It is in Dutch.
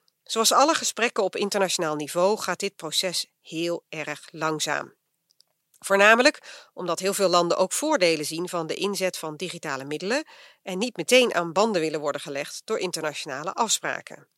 Zoals alle gesprekken op internationaal niveau gaat dit proces heel erg langzaam. Voornamelijk omdat heel veel landen ook voordelen zien van de inzet van digitale middelen en niet meteen aan banden willen worden gelegd door internationale afspraken.